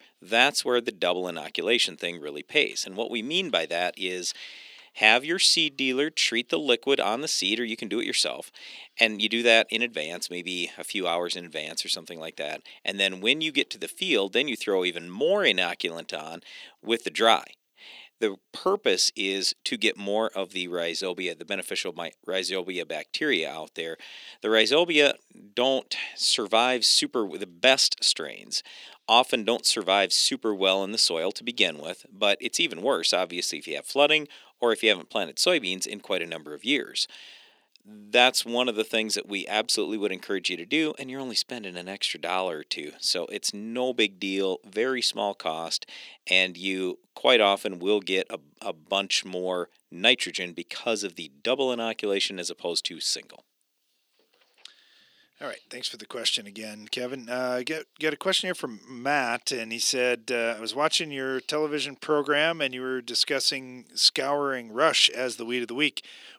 that's where the double inoculation thing really pays and what we mean by that is have your seed dealer treat the liquid on the seed or you can do it yourself and you do that in advance maybe a few hours in advance or something like that and then when you get to the field then you throw even more inoculant on with the dry the purpose is to get more of the rhizobia the beneficial my, rhizobia bacteria out there the rhizobia don't survive super the best strains often don't survive super well in the soil to begin with but it's even worse obviously if you have flooding or if you haven't planted soybeans in quite a number of years, that's one of the things that we absolutely would encourage you to do, and you're only spending an extra dollar or two. So it's no big deal, very small cost, and you quite often will get a, a bunch more nitrogen because of the double inoculation as opposed to single. All right, thanks for the question again, Kevin. I uh, got get a question here from Matt, and he said, uh, I was watching your television program and you were discussing scouring rush as the weed of the week.